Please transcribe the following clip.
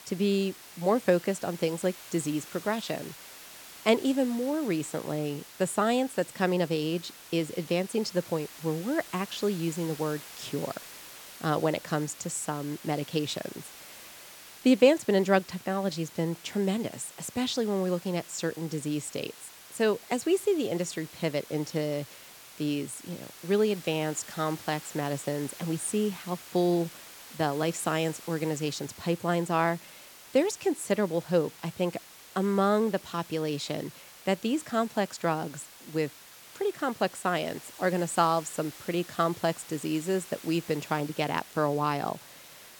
to be more focused on things like disease progression and even more recently the science that's coming of age is advancing to the point where we're actually using the word cure uh, when it comes to some medications the advancement in drug technology has been tremendous especially when we're looking at certain disease states so as we see the industry pivot into these you know, really advanced complex medicines, and we see how full the life science organization's pipelines are. There's considerable hope, I think, among the population that these complex drugs with pretty complex science are going to solve some pretty complex diseases that we've been trying to get at for a while.